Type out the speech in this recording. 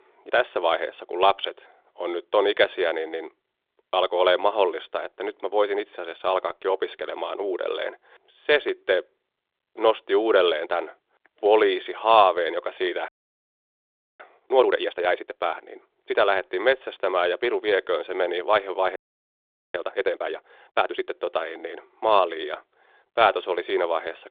Ja tässä vaiheessa, kun lapset on nyt ton ikäisiä, niin, niin alkoi olla mahdollista, että nyt mä voisin itse asiassa alkaakin opiskelemaan uudelleen. Se sitten nosti uudelleen tämän poliisihaaveen, joka siitä nuoruuden iästä jäi sitten päähän, niin sitä lähdettiin metsästämään ja piruvieköön se meni vaihe-vaiheelta eteenpäin ja päätyi sitten tota niin, niin maaliin. Ja päätös oli siinä vaiheessa,